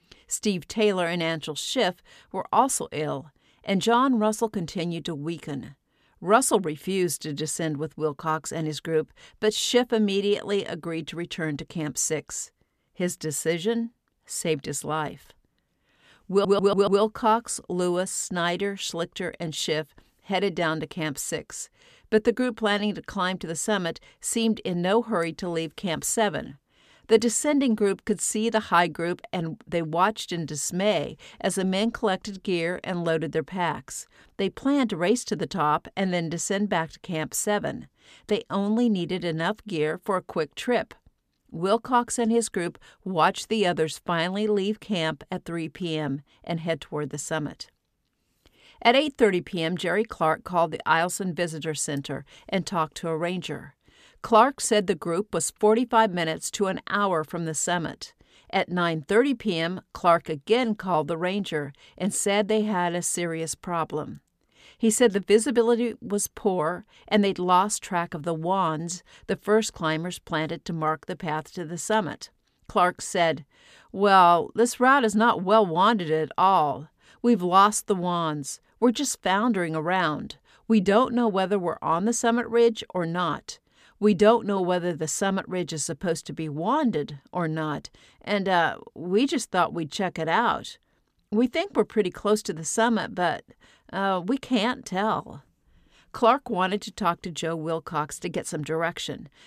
Steve Taylor and Angel Schiff were also ill, and John Russell continued to weaken. Russell refused to descend with Wilcox and his group, but Schiff immediately agreed to return to Camp 6. His decision saved his life. Wilcox, Lewis, Snyder, Schlichter, and Schiff headed down to Camp 6, but the group planning to climb to the summit seemed in no hurry to leave Camp 7. The descending group could see the high group, and they watched in dismay as the men collected gear and loaded their packs. They planned to race to the top and then descend back to Camp 7. They only needed enough gear for a quick trip. Wilcox and his group watched the others finally leave camp at 3 p.m. and head toward the summit. At 8:30 p.m., Jerry Clark called the Eielson Visitor Center and talked to a ranger clark said the group was forty five minutes to an hour from the summit at nine thirty p m clark again called the ranger and said they had a serious problem he said the visibility was poor and they'd lost track of the wands the first climbers planted to mark the path to the summit. clark said well this route is not well wanded at all we've lost the wands we're just foundering around we don't know whether we're on the summit ridge or not. We don't know whether the summit ridge is supposed to be wanted or not, and uh, we just thought we'd check it out. We think we're pretty close to the summit, but uh, we can't tell. Clark wanted to talk to Joe Wilcox to get some direction,